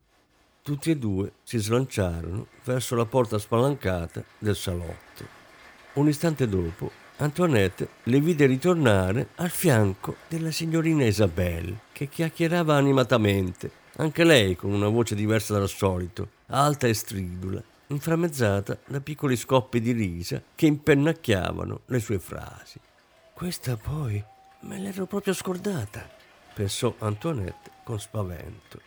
Tutti e due si slanciarono verso la porta spalancata del salotto. Un istante dopo, Antoinette le vide ritornare al fianco della signorina Isabelle che chiacchierava animatamente anche lei con una voce diversa dal solito, alta e stridula, inframmezzata da piccoli scoppi di risa che impennacchiavano le sue frasi. Questa poi me l'ero proprio scordata pensò Antoinette con spavento.